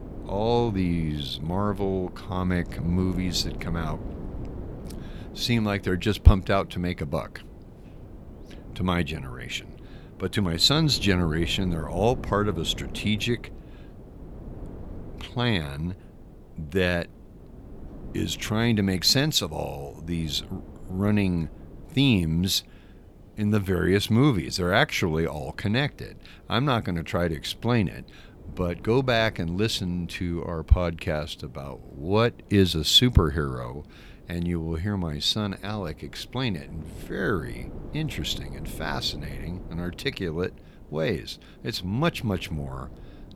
all these Marvel comic movies that come out seem like they're just pumped out to make a buck to my generation. But to my son's generation, they're all part of a strategic plan that is trying to make sense of all these running themes in the various movies. They're actually all connected. I'm not going to try to explain it. But go back and listen to our podcast about what is a superhero, and you will hear my son Alec explain it in very interesting and fascinating and articulate ways. It's much, much more